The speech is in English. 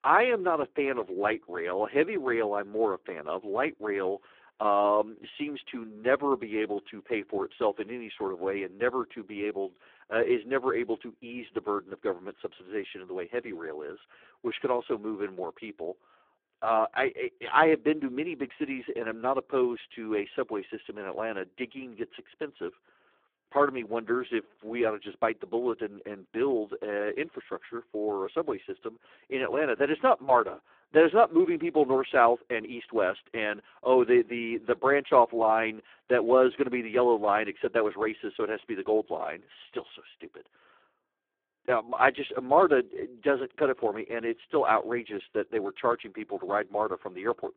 I am not a fan of light rail, heavy rail, I'm more a fan of. Light rail. Um, seems to never be able to pay for itself in any sort of way, and never to be able uh, is never able to ease the burden of government subsidization in the way heavy rail is, which can also move in more people. Uh, I I have been to many big cities, and I'm not opposed to a subway system in Atlanta. Digging gets expensive. Part of me wonders if we ought to just bite the bullet and, and build uh, infrastructure for a subway system in Atlanta that is not MARTA, that is not moving people north, south, and east, west, and oh, the the the branch off line that was going to be the yellow line, except that was racist, so it has to be the gold line. Still, so stupid. Um, I just uh, MARTA doesn't cut it for me, and it's still outrageous that they were charging people to ride MARTA from the airport